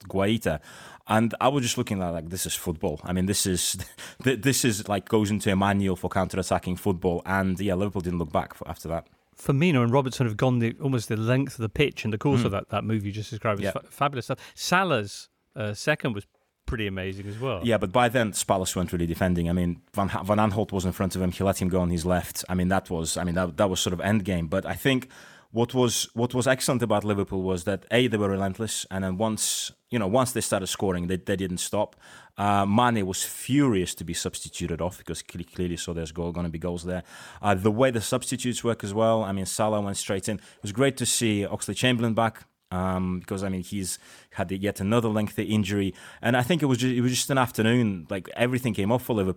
Guaita. And I was just looking at like this is football. I mean, this is this is like goes into a manual for counter attacking football. And yeah, Liverpool didn't look back for, after that. Firmino and Robertson have gone the almost the length of the pitch in the course mm. of that that move you just described. It's yeah. fa- fabulous Sala's Salah's uh, second was. Pretty amazing as well. Yeah, but by then Spalas weren't really defending. I mean, Van H- Anholt was in front of him. He let him go on his left. I mean, that was I mean, that, that was sort of end game. But I think what was what was excellent about Liverpool was that A, they were relentless, and then once you know, once they started scoring, they, they didn't stop. Uh Mane was furious to be substituted off because he clearly saw there's goal gonna be goals there. Uh, the way the substitutes work as well, I mean Salah went straight in. It was great to see Oxley Chamberlain back. Um, because I mean, he's had yet another lengthy injury, and I think it was just, it was just an afternoon. Like everything came off for